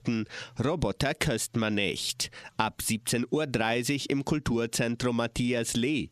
Roboter köst man nicht ab 17.30 Uhr im Kulturzentrum Matthias Lee.